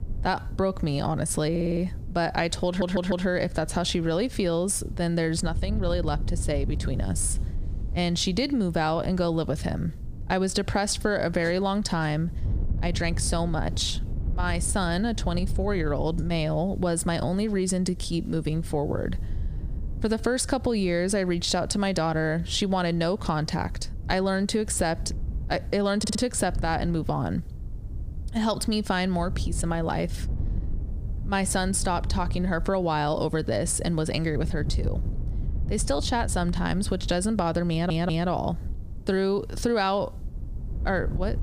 That broke me, honestly. But I told her if that's how she really feels, then there's nothing really left to say between us. And she did move out and go live with him. I was depressed for a very long time. I drank so much. My son, a 24 year old male, was my only reason to keep moving forward. For the first couple years, I reached out to my daughter. She wanted no contact. I learned to accept I learned to accept that and move on. It helped me find more peace in my life. My son stopped talking to her for a while over this and was angry with her too. They still chat sometimes, which doesn't bother me at all. Through throughout or what?